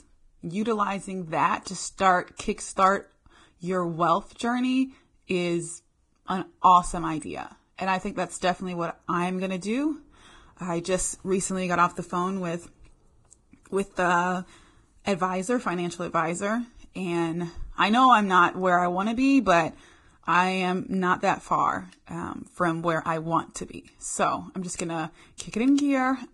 utilizing that to start kickstart your wealth journey is an awesome idea and i think that's definitely what i'm gonna do i just recently got off the phone with with the advisor financial advisor and i know i'm not where i want to be but i am not that far um, from where i want to be so i'm just gonna kick it in gear